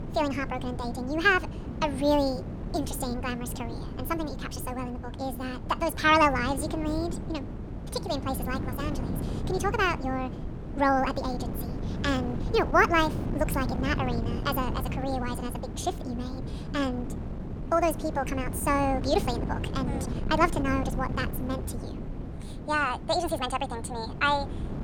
feeling heartbroken and dating, you have a really interesting glamorous career and something that you capture so well in the book is that that those parallel lives you can lead you know particularly in places like Los Angeles can you talk about your role at the agency and you know what life looks like in that arena as a as a career wise and as a big shift that you made and all those people come out so beautifully in the book. And mm. I'd love to know just what that's meant to you. Yeah, the agencies meant everything to me. I